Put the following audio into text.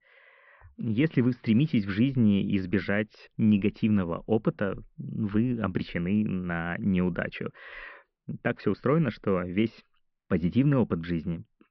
Если вы стремитесь в жизни избежать негативного опыта, вы обречены на неудачу. Так все устроено, что весь позитивный опыт в жизни